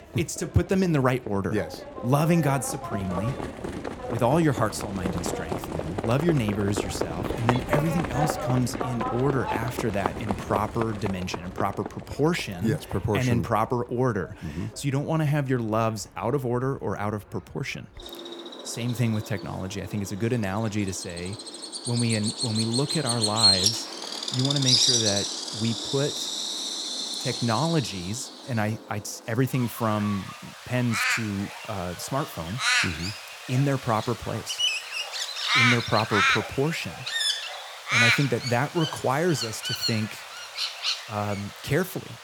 it's to put them in the right order. Yes. Loving God supremely, with all your heart, soul, mind, and strength. Mm-hmm. Love your neighbors, yourself, and then everything else comes in order after that, in proper dimension and proper proportion. Yes, proportion. And in proper order. Mm-hmm. So you don't want to have your loves out of order or out of proportion. Same thing with technology. I think it's a good analogy to say, when we when we look at our lives. You want to make sure that we put technologies and I, I everything from pens to uh, smartphone mm-hmm. in their proper place, in their proper proportion, and I think that that requires us to think um, carefully.